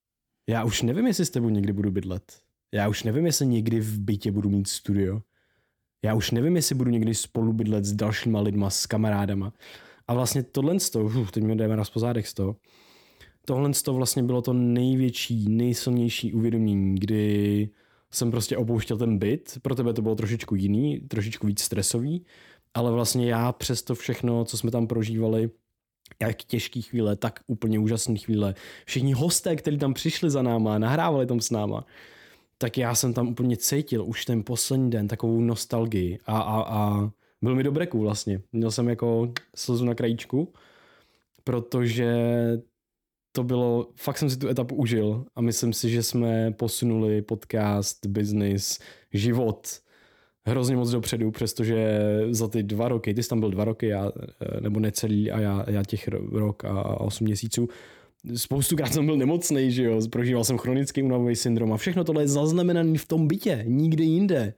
Já už nevím, jestli s tebou někdy budu bydlet. Já už nevím, jestli někdy v bytě budu mít studio. Já už nevím, jestli budu někdy spolu bydlet s dalšíma lidma, s kamarádama. A vlastně tohle z toho, teď mi dáme na pozádek z toho, tohle z toho vlastně bylo to největší, nejsilnější uvědomění, kdy jsem prostě opouštěl ten byt, pro tebe to bylo trošičku jiný, trošičku víc stresový, ale vlastně já přes to všechno, co jsme tam prožívali, jak těžké chvíle, tak úplně úžasné chvíle, všichni hosté, kteří tam přišli za náma, nahrávali tam s náma, tak já jsem tam úplně cítil už ten poslední den takovou nostalgii a, a, a byl mi do breku vlastně, měl jsem jako slzu na krajíčku, protože to bylo, fakt jsem si tu etapu užil a myslím si, že jsme posunuli podcast, biznis, život hrozně moc dopředu, přestože za ty dva roky, ty jsi tam byl dva roky, já, nebo necelý, a já, já těch rok a osm měsíců, spoustukrát jsem byl nemocný, že jo? Prožíval jsem chronický unavový syndrom a všechno tohle je zaznamenané v tom bytě, nikde jinde.